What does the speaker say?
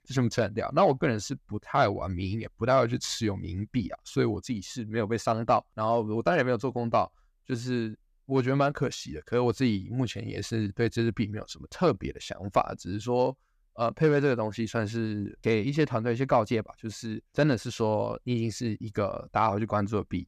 就这么摧掉。那我个人是不太玩名，也不太会去持有冥币啊，所以我自己是没有被伤到。然后我当然也没有做公道，就是我觉得蛮可惜的。可是我自己目前也是对这支币没有什么特别的想法，只是说，呃，佩佩这个东西算是给一些团队一些告诫吧。就是真的是说，已经是一个大家会去关注的币